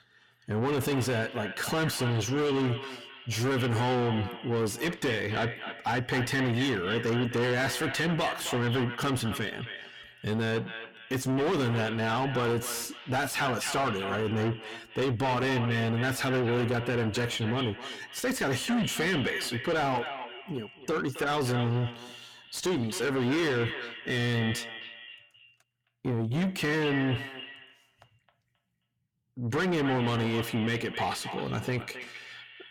And one of the things that like Clemson has really driven home was Ip Day. I I'd pay ten a year, right? They they asked for ten bucks from every Clemson fan. And that it's more than that now, but it's that's how it started, right? right? And they they bought yeah. in, man, and that's how they really got that injection of money. The state's got a huge fan base. We put out, you know, thirty thousand Students every year, and you know you can bring in more money if you make it possible. And I think